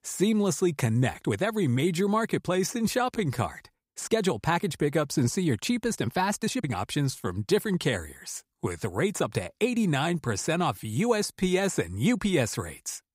seamlessly connect with every major marketplace and shopping cart. Schedule package pickups and see your cheapest and fastest shipping options from different carriers. With rates up to 89% off USPS and UPS rates.